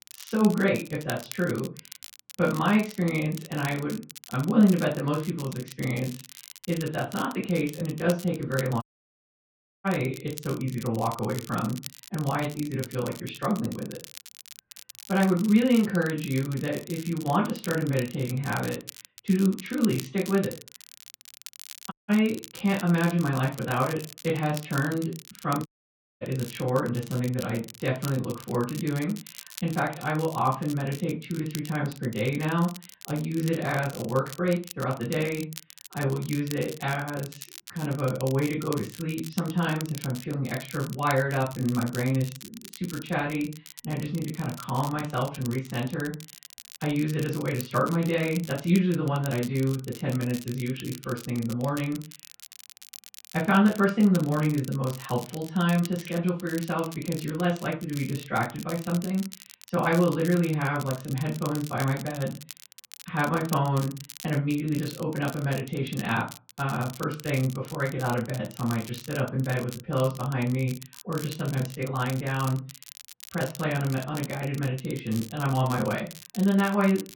so great if that's true but my experience and i would i'm willing to bet that most people's experience is that that's not the case and it does take a very long why it's so easy to walk away from and why it's easy to feel like you're struggling with it but i would really encourage you that if you want to start a meditating habit to truly stick with it i can't imagine my life without it it has turned from that is a chore into something that i definitely look forward to doing in fact i will often meditate two to three times per day now i use it as a work break throughout the day I will use it as kind of a, a way to go to sleep sometimes if I'm feeling extra wired up and my brain is super chatty and I just need to kind of calm myself and recenter. I use it as a way to start my day. That's usually the one that I do. The 10 minutes is usually first thing in the morning. I found that first thing in the morning is the most helpful time to schedule for yourself because you're less likely to be distracted by something. So I will literally have like some headphones by my bed, have my phone and immediately just open up a meditation app uh, first thing before i get out of bed so i might just sit up in bed with the pillows behind me or just sometimes stay lying down press play on a, on a guided meditation and i'm on my way and then that way